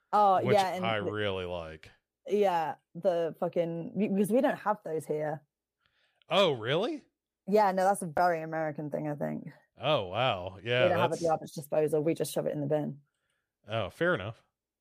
Oh which yeah. I th- really like. Yeah, the fucking because we don't have those here. Oh, really? Yeah, no, that's a very American thing, I think. Oh wow. Yeah. We don't that's... have at the garbage disposal, we just shove it in the bin oh fair enough